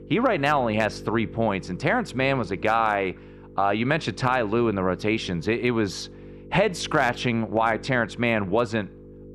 He right now only has three points. And Terrence Mann was a guy uh, you mentioned, Ty Lu in the rotations. It, it was head scratching why Terrence Mann wasn't